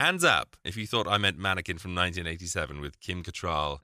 up if you thought I meant Mannequin from 1987 with Kim Cattrall